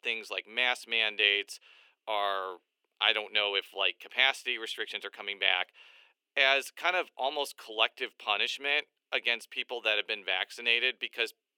things like mask mandates. Are I don't know if like capacity restrictions are coming back as kind of almost collective punishment against people that have been vaccinated because.